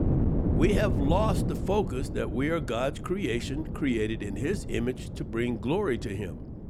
We have lost the focus that we are God's creation, created in his image to bring glory to him.